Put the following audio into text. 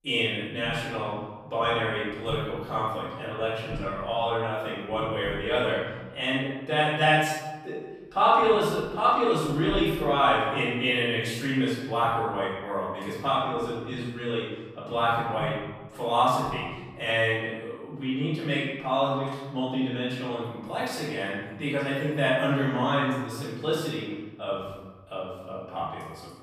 in national binary political conflict and elections are all or nothing one way or the other and that that's Populists, populists really thrive in, in an extremist black or white world because populism is really a black and white philosophy. And we need to make politics multidimensional and complex again because I think that undermines the simplicity of, of, of populism.